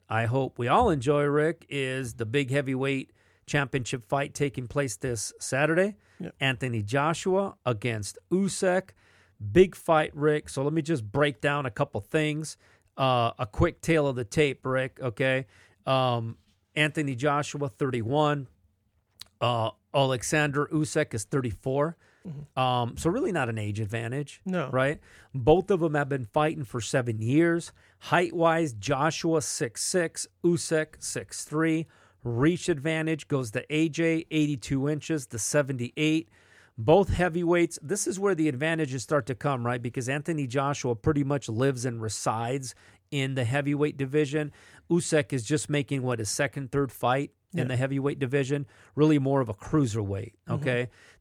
I hope we all enjoy Rick is the big heavyweight championship fight taking place this Saturday yep. Anthony Joshua against Usek big fight Rick so let me just break down a couple things uh, a quick tale of the tape Rick okay um, Anthony Joshua 31 uh Alexander Usek is 34. Mm-hmm. Um, so, really, not an age advantage. No. Right? Both of them have been fighting for seven years. Height wise, Joshua, 6'6, Usek, 6'3. Reach advantage goes to AJ, 82 inches, the 78. Both heavyweights. This is where the advantages start to come, right? Because Anthony Joshua pretty much lives and resides in the heavyweight division. Usek is just making what, his second, third fight? In yeah. the heavyweight division, really more of a cruiserweight. Okay.